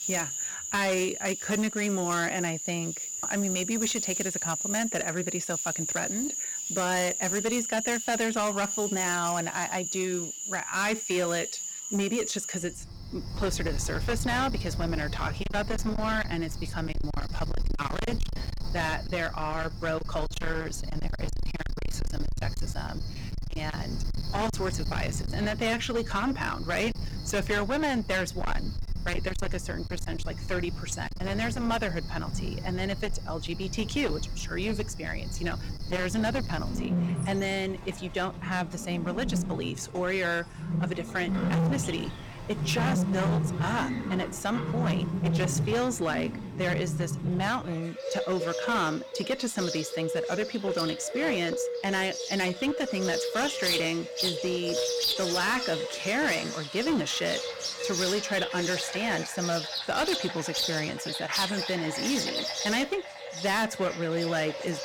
Yeah, I I couldn't agree more, and I think I mean maybe we should take it as a compliment that everybody's so fucking threatened, but everybody's got their feathers all ruffled now, and I, I do I feel it. Maybe it's just because it's closer to the surface now because women are talking about this more, and it's becoming more public knowledge that there are bro cultures and there is inherent racism and sexism, and. All sorts of biases and that they actually compound, right? So if you're a woman, there's one right there's like a certain percentage like 30% and then there's a motherhood penalty and then if it's lgbtq which i'm sure you've experienced you know there's another penalty and then if you don't have the same religious beliefs or you're of a different ethnicity it just builds up and at some point it just feels like there is this mountain to overcome to get to some of these things that other people don't experience and i and i think the thing that's frustrating is the the lack of caring or giving a shit to really try to understand some of the other people's experiences that haven't been as easy. And I think that's what really like is